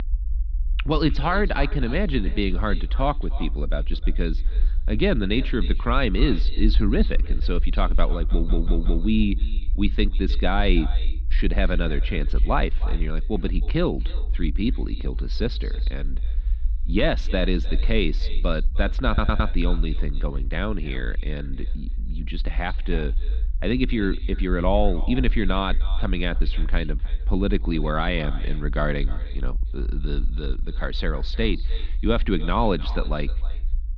Well, it's hard I can imagine it being hard to talk with people about just because again, the nature of the crime is is horrific. And so if you talk about like, well we we think this guy should have another chance at life and you're like, well but he killed three people. He killed his sister. And yes, that is the case, but that's not the only thing going down here and you just have to I think if you're if you're at all even if you're not coming at this from kind of politically where I am in regarding, you know, the the the Carceral State, you have to acknowledge that like